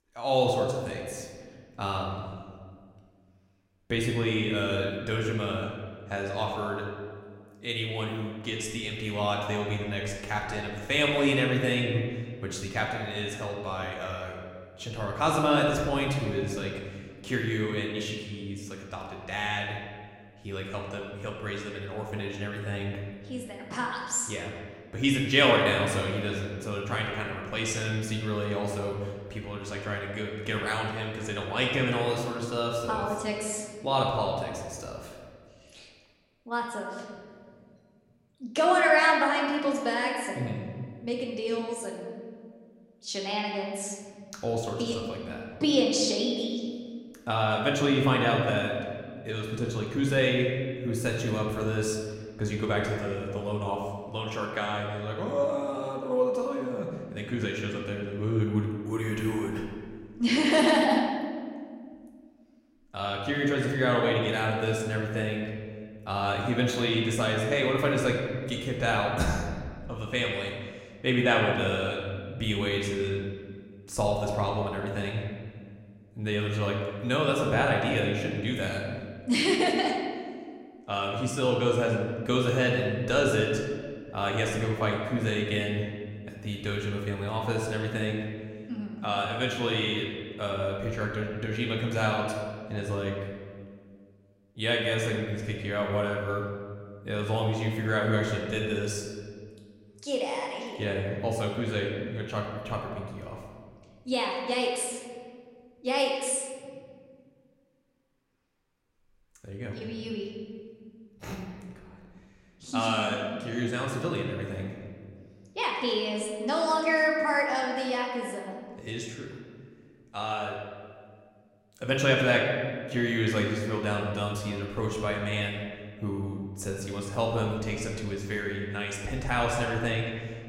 all sorts of things. Um... Basically, uh, Dojima has offered anyone who gets the empty lot, they will be the next captain of the family and everything, which the captain is held by uh Shintaro Kazuma at this point, who is like Kiryu and Nishiki's like adopted dad. He like helped them he helped raise them in an orphanage and everything. He's their pops. Yeah he's in jail right now so he doesn't so they're trying to kind of replace him secretly also people are just like trying to go, get around him because they don't like him and all this sort of stuff so politics a lot of politics and stuff lots of going around behind people's backs and mm-hmm. making deals and shenanigans all sorts of Be- stuff like that being shady uh, eventually you find out that it was potentially Kuze who set you up for this because you go back to the, the loan off loan shark guy and he's like oh, i don't know what to tell you and then Kuze shows up there he's like hey, what, what are you doing curio uh, tries to figure out a way to get out of this and everything uh, he eventually decides hey what if i just like get kicked out of the family maybe that would uh, be a way to solve this problem and everything and the others are like no that's a bad idea you shouldn't do that Uh, he still goes hasn't goes ahead and does it. Uh, he has to go fight Kuze again at the Dojima family office and everything. Mm-hmm. Uh, eventually, uh, patriarch Do- Dojima comes out and is like, "Yeah, I guess like we can just kick you out, whatever. Yeah, as long as you figure out who actually did this. Get out of here. Yeah. Also, Kuze, you're gonna chop chop your pinky off. Yeah. Yikes. Yikes. There you go. Yubi ubi. God. uh, Kiryu is now a civilian and everything. Yeah, he is no longer part of the Yakuza. It is true. Uh, eventually after that, Kiryu is like just real down in the dumps. He is approached by a man who says he wants to help him. He takes him to his very nice penthouse and everything. He